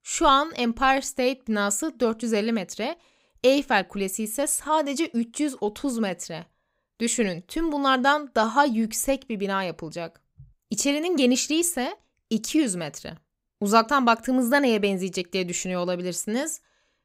Şu an Empire State binası 450 metre, Eyfel Kulesi ise sadece 330 metre. Düşünün, tüm bunlardan daha yüksek bir bina yapılacak. İçerinin genişliği ise 200 metre. Uzaktan baktığımızda neye benzeyecek diye düşünüyor olabilirsiniz.